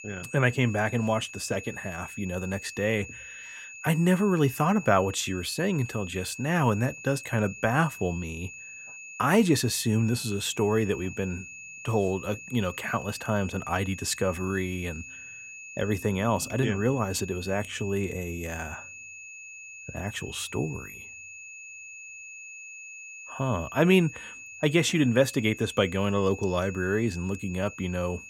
Yeah. And I came back and watched the second half, you know, the next day. I never really thought about what you were saying until just now, and that does kind of baffle me. I just assumed this is a story that we've been told, uh, you know, countless times, an ID discovery and everything else. I didn't yeah. realize that it was actually a uh, an actual story, huh? I mean, I guess you'd investigate this by going to local libraries and looking up, you know,